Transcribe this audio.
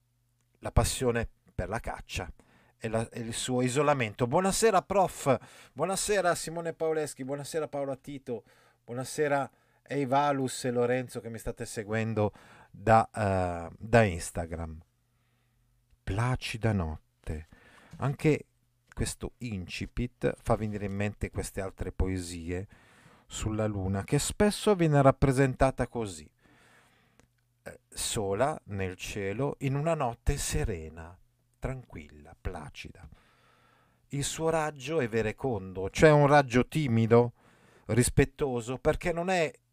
la passione per la caccia e, la, e il suo isolamento. Buonasera prof, buonasera Simone Paoleschi, buonasera Paola Tito, buonasera Eivalus e Lorenzo che mi state seguendo da, uh, da Instagram. Placida notte. Anche questo incipit fa venire in mente queste altre poesie. Sulla luna, che spesso viene rappresentata così: sola nel cielo in una notte serena, tranquilla, placida. Il suo raggio è verecondo, cioè un raggio timido, rispettoso, perché non è